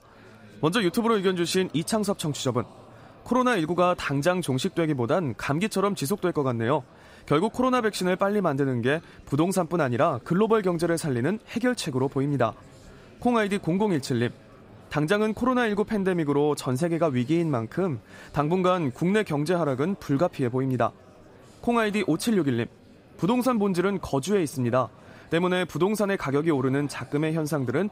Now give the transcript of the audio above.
먼저 유튜브로 의견 주신 이창섭 청취자분, 코로나 19가 당장 종식되기보단 감기처럼 지속될 것 같네요. 결국 코로나 백신을 빨리 만드는 게 부동산뿐 아니라 글로벌 경제를 살리는 해결책으로 보입니다. 콩아이디 0017님, 당장은 코로나 19 팬데믹으로 전 세계가 위기인 만큼 당분간 국내 경제 하락은 불가피해 보입니다. 콩아이디 5761님 부동산 본질은 거주에 있습니다. 때문에 부동산의 가격이 오르는 자금의 현상들은